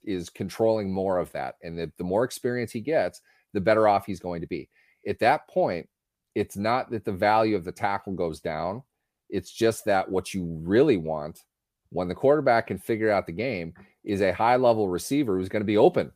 is controlling more of that. And the, the more experience he gets, the better off he's going to be. At that point, it's not that the value of the tackle goes down. It's just that what you really want when the quarterback can figure out the game is a high level receiver who's going to be open